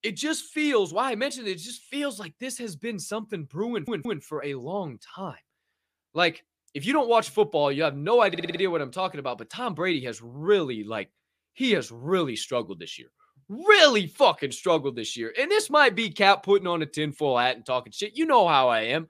It just feels. Why well, I mentioned it. It just feels like this has been something brewing for a long time, like if you don't watch football you have no idea what i'm talking about but tom brady has really like he has really struggled this year really fucking struggled this year and this might be cap putting on a tinfoil hat and talking shit you know how i am